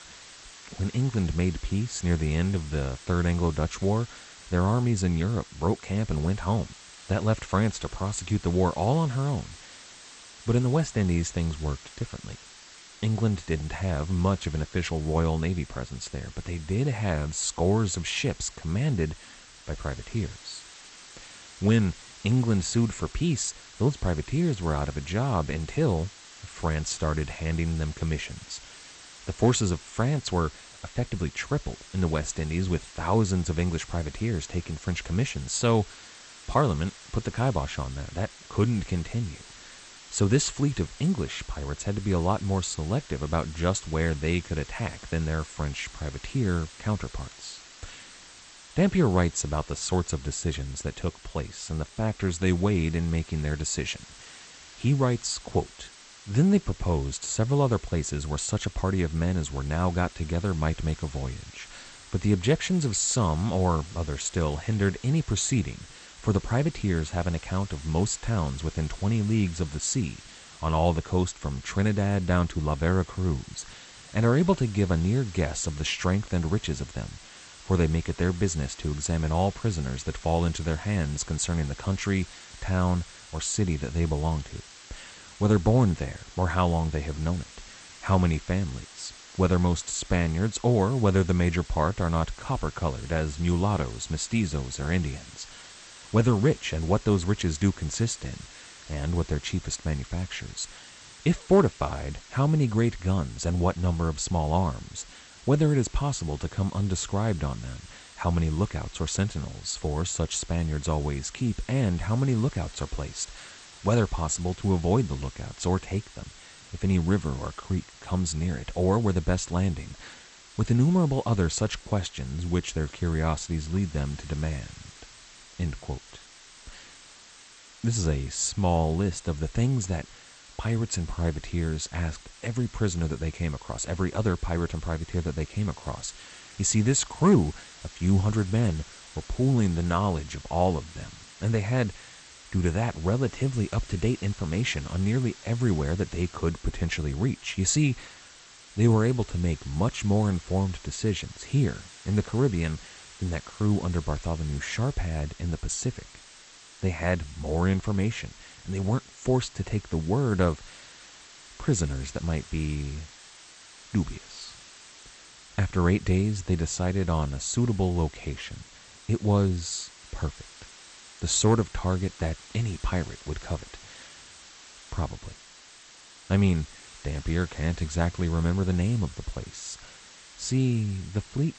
When England made peace near the end of the Third Anglo Dutch War, their armies in Europe broke camp and went home. That left France to prosecute the war all on her own. But in the West Indies, things worked differently. England didn't have much of an official Royal Navy presence there, but they did have scores of ships commanded by privateers. When England sued for peace, those privateers were out of a job until France started handing them commissions. The forces of France were effectively tripled in the West Indies, with thousands of English privateers taking French commissions. So Parliament put the kibosh on that. That couldn't continue. So this fleet of English pirates had to be a lot more selective about just where they could attack than their French privateer counterparts dampier writes about the sorts of decisions that took place and the factors they weighed in making their decision he writes. Quote, then they proposed several other places where such a party of men as were now got together might make a voyage but the objections of some or other still hindered any proceeding for the privateers have an account of most towns within twenty leagues of the sea on all the coast from trinidad down to la vera cruz and are able to give a near guess of the strength and riches of them. For they make it their business to examine all prisoners that fall into their hands concerning the country, town, or city that they belong to, whether born there, or how long they have known it, how many families, whether most Spaniards, or whether the major part are not copper colored, as mulattoes, mestizos, or Indians, whether rich, and what those riches do consist in, and what their chiefest manufactures. If fortified, how many great guns and what number of small arms? Whether it is possible to come undescribed on them? How many lookouts or sentinels? For such Spaniards always keep, and how many lookouts are placed? Whether possible to avoid the lookouts or take them? If any river or creek comes near it, or where the best landing? With innumerable other such questions which their curiosities lead them to demand. End quote. This is a small list of the things that. Pirates and privateers asked every prisoner that they came across, every other pirate and privateer that they came across. You see, this crew, a few hundred men, were pooling the knowledge of all of them. And they had, due to that, relatively up-to-date information on nearly everywhere that they could potentially reach. You see, they were able to make much more informed decisions here in the Caribbean than that crew under Bartholomew Sharp had in the Pacific. They had more information, and they weren't forced to take the word of prisoners that might be dubious. After eight days, they decided on a suitable location. It was perfect. The sort of target that any pirate would covet. Probably. I mean, Dampier can't exactly remember the name of the place. See, the fleet